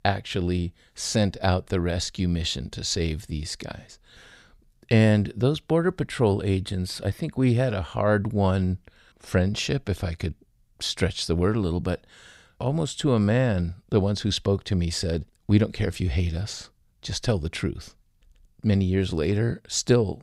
actually sent out the rescue mission to save these guys. And those Border Patrol agents, I think we had a hard won friendship, if I could stretch the word a little, but almost to a man, the ones who spoke to me said, We don't care if you hate us, just tell the truth. Many years later, still,